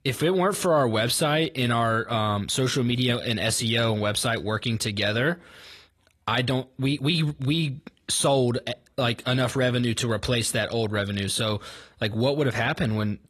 if it weren't for our website and our um, social media and seo and website working together i don't we we, we sold at, like enough revenue to replace that old revenue so like what would have happened when